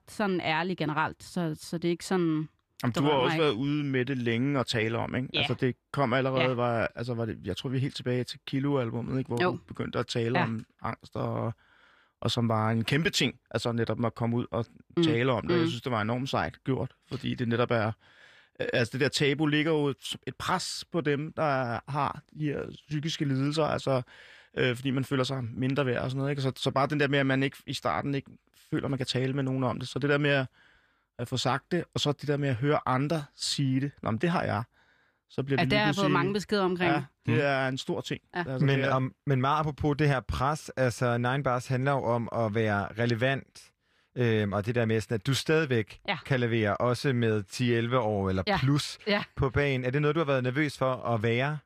sådan ærlig generelt, så, så det er ikke sådan... Jamen, det var du har også mig. været ude med det længe og tale om, ikke? Yeah. Altså, det kom allerede yeah. var altså, var det. Jeg tror vi er helt tilbage til kilo-albummet, Hvor du no. begyndte at tale yeah. om angst og, og som var en kæmpe ting. Altså netop at komme ud og mm. tale om det. Mm. Jeg synes det var enormt sejt gjort, fordi det netop er altså det der tabu ligger jo et pres på dem der har de her psykiske lidelser. Altså øh, fordi man føler sig mindre værd og sådan noget. Ikke? Så, så bare den der med at man ikke i starten ikke føler at man kan tale med nogen om det. Så det der med at få sagt det, og så det der med at høre andre sige det. Nå, men det har jeg. Så bliver ja, Der er fået at sige. mange beskeder omkring. Ja, det hmm. er en stor ting. Ja. Men, er... om, men meget på det her pres, altså, Nine Bars handler jo om at være relevant. Øh, og det der med sådan, at du stadigvæk ja. kan levere, også med 10-11 år eller ja. plus ja. på banen. Er det noget, du har været nervøs for at være?